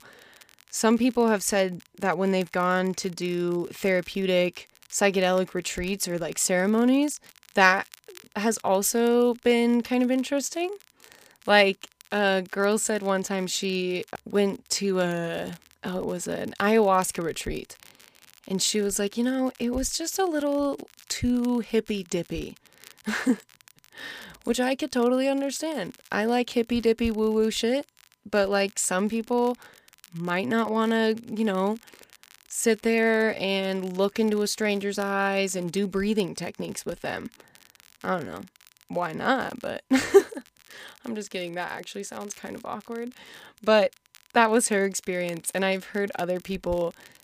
some people have said that when they've gone to do therapeutic psychedelic retreats or like ceremonies that has also been kind of interesting like a girl said one time she went to a oh it was an ayahuasca retreat and she was like you know it was just a little too hippy dippy, which I could totally understand. I like hippy dippy woo woo shit, but like some people might not want to, you know, sit there and look into a stranger's eyes and do breathing techniques with them. I don't know why not, but I'm just kidding. That actually sounds kind of awkward. But that was her experience, and I've heard other people